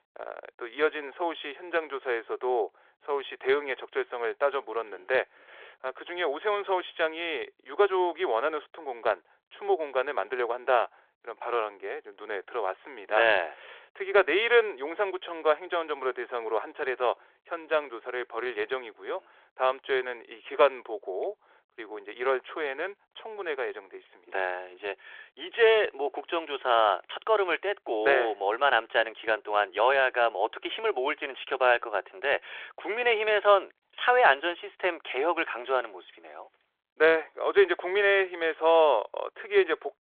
아, 또 이어진 서울시 현장조사에서도 서울시 대응의 적절성을 따져 물었는데 음, 음. 아, 그중에 오세훈 서울시장이 유가족이 원하는 소통공간, 추모공간을 만들려고 한다 이런 발언한 게좀 눈에 들어왔습니다 네. 특위가 내일은 용산구청과 행정원 전문을 대상으로 한 차례 더 현장조사를 벌일 예정이고요 음. 다음 주에는 이 기간 보고 그리고 이제 1월 초에는 청문회가 예정돼 있습니다. 네, 이제 이제 뭐 국정조사 첫 걸음을 뗐고 네. 뭐 얼마 남지 않은 기간 동안 여야가 뭐 어떻게 힘을 모을지는 지켜봐야 할것 같은데 국민의힘에선 사회안전 시스템 개혁을 강조하는 모습이네요. 네, 어제 이제 국민의힘에서 특이 이제